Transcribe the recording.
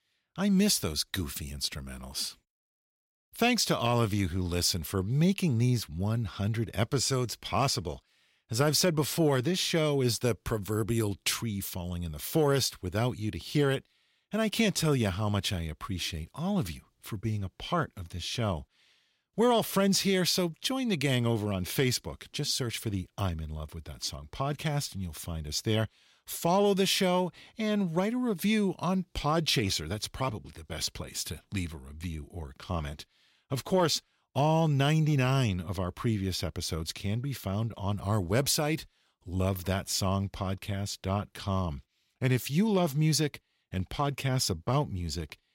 I miss those goofy instrumentals. Thanks to all of you who listen for making these 100 episodes possible. As I've said before, this show is the proverbial tree falling in the forest without you to hear it. And I can't tell you how much I appreciate all of you for being a part of this show. We're all friends here, so join the gang over on Facebook. Just search for the I'm in love with that song podcast, and you'll find us there. Follow the show and write a review on Podchaser. That's probably the best place to leave a review or comment. Of course, all 99 of our previous episodes can be found on our website lovethatsongpodcast.com. And if you love music and podcasts about music,